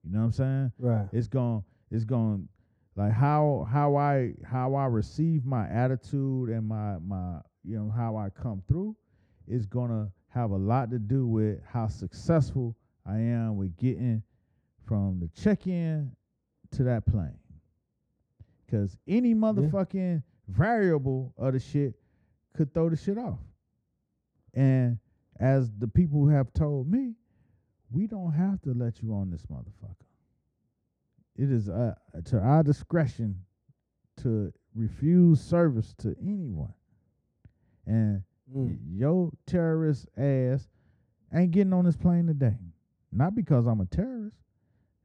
You know what I'm saying? Right. It's going it's going like how how I how I receive my attitude and my my you know how I come through is going to have a lot to do with how successful I am with getting from the check-in to that plane. Because any motherfucking yeah. variable of the shit could throw the shit off. And as the people have told me, we don't have to let you on this motherfucker. It is uh, to our discretion to refuse service to anyone. And mm. your terrorist ass ain't getting on this plane today. Not because I'm a terrorist,